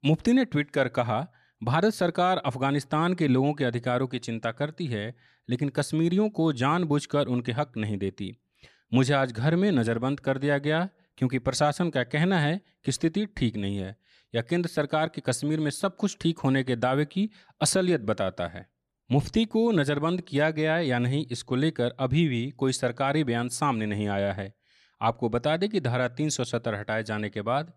मुफ्ती ने ट्वीट कर कहा भारत सरकार अफ़गानिस्तान के लोगों के अधिकारों की चिंता करती है लेकिन कश्मीरियों को जानबूझकर उनके हक नहीं देती मुझे आज घर में नज़रबंद कर दिया गया क्योंकि प्रशासन का कहना है कि स्थिति ठीक नहीं है या केंद्र सरकार के कश्मीर में सब कुछ ठीक होने के दावे की असलियत बताता है मुफ्ती को नज़रबंद किया गया या नहीं इसको लेकर अभी भी कोई सरकारी बयान सामने नहीं आया है आपको बता दें कि धारा तीन हटाए जाने के बाद